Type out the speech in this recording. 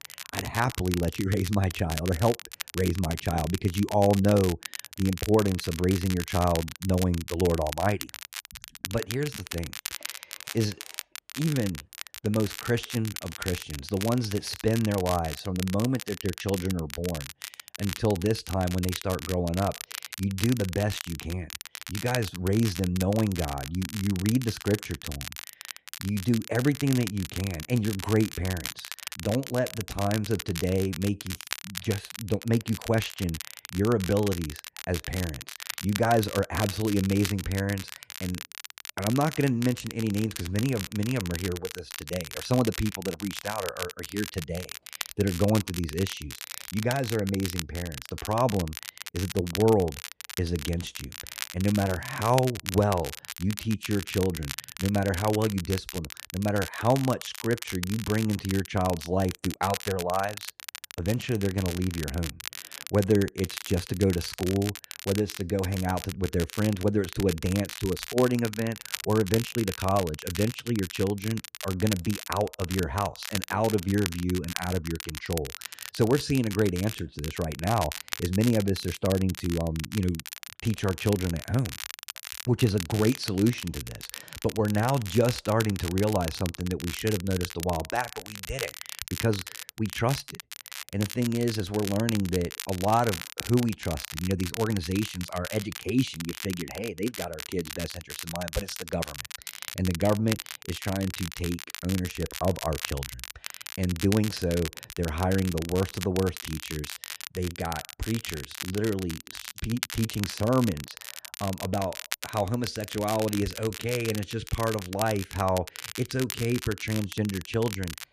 i'd happily let you raise my child or help raise my child because you all know the importance of raising your child knowing the Lord Almighty but here's the thing is even the most christian of christians the ones that spend their lives from the moment that their children are born until this time when they start growing up you do the best you can you guys raise them knowing god you you read the scripture to them you do everything that you can and you're great parents don't let the times of today make you just don't make you question your abilities as parents you guys are absolutely amazing parents and and I'm not going to mention any names because many of, many of them are here with us today, or some of the people that have reached out are, are, are here today that are going through these issues. You guys are amazing parents. The problem is that the world is against you and no matter how well you teach your children, no matter how well you discipline them, no matter how much scripture you bring into your child's life throughout their lives, eventually they're going to leave your home, whether it's just to go to school whether it's to go hang out to, with their friends whether it's to a dance to a sporting event or eventually to college eventually your children are going to be out of your house and out of your view and out of your control so we're seeing a great answer to this right now is many of us are starting to um you know teach our children at home which is a great solution to this but we're now just starting to realize something that we should have noticed a while back but we didn't because we trusted and the thing is, is we're learning that a lot of who we trusted, you know, these organizations are education. You figured, hey, they've got our kids' best interests in mind. But it's the government, and the government is trying to take ownership of our children. And doing so, they're hiring the worst of the worst teachers. They've got preachers literally teaching sermons um, about how homosexuality is okay and it's just part of life. How it's okay for transgender children.